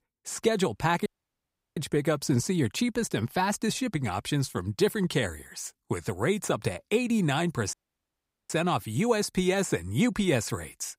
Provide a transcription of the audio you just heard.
Schedule package pickups and see your cheapest and fastest shipping options from different carriers. With rates up to 89% off USPS and UPS rates.